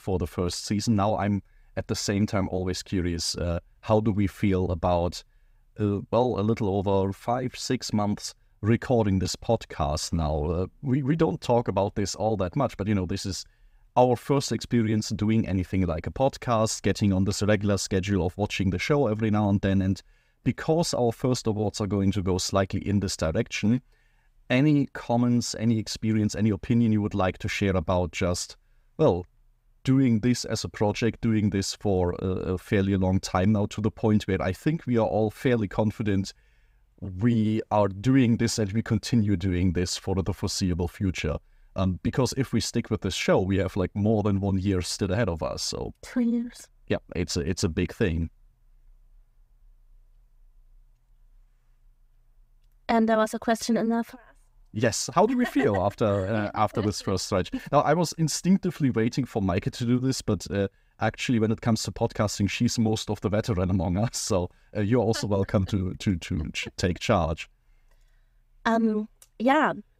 for the first season now I'm at the same time always curious uh, how do we feel about uh, well a little over five six months, Recording this podcast now. Uh, we, we don't talk about this all that much, but you know, this is our first experience doing anything like a podcast, getting on this regular schedule of watching the show every now and then. And because our first awards are going to go slightly in this direction, any comments, any experience, any opinion you would like to share about just, well, doing this as a project, doing this for a, a fairly long time now, to the point where I think we are all fairly confident we are doing this and we continue doing this for the foreseeable future um because if we stick with this show we have like more than one year still ahead of us so three years yeah it's a, it's a big thing and there was a question enough yes how do we feel after uh, after this first stretch now i was instinctively waiting for maike to do this but uh, actually when it comes to podcasting she's most of the veteran among us so uh, you're also welcome to to to take charge um